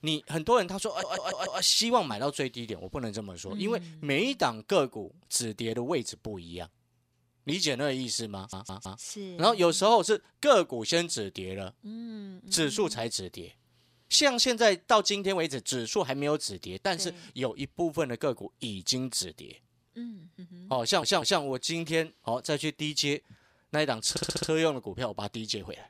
你很多人他说希望买到最低点，我不能这么说，因为每一档个股止跌的位置不一样，理解那个意思吗？是。然后有时候是个股先止跌了，嗯，指数才止跌。像现在到今天为止，指数还没有止跌，但是有一部分的个股已经止跌。嗯嗯,嗯、哦、像我今天哦再去低阶那一档车用的股票，我把它低阶回来。